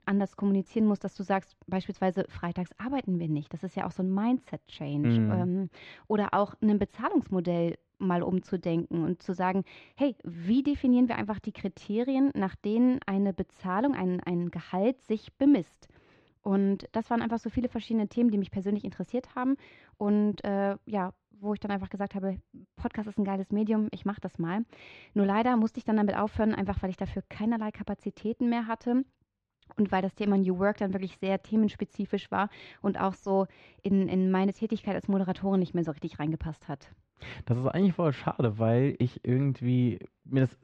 anders kommunizieren musst, dass du sagst, beispielsweise, freitags arbeiten wir nicht. Das ist ja auch so ein Mindset-Change. Mhm. Oder auch ein Bezahlungsmodell mal umzudenken und zu sagen, hey, wie definieren wir einfach die Kriterien, nach denen eine Bezahlung, ein, ein Gehalt sich bemisst? Und das waren einfach so viele verschiedene Themen, die mich persönlich interessiert haben. Und äh, ja, wo ich dann einfach gesagt habe, Podcast ist ein geiles Medium, ich mache das mal. Nur leider musste ich dann damit aufhören, einfach weil ich dafür keinerlei Kapazitäten mehr hatte und weil das Thema New Work dann wirklich sehr themenspezifisch war und auch so in, in meine Tätigkeit als Moderatorin nicht mehr so richtig reingepasst hat. Das ist eigentlich voll schade, weil ich irgendwie mir das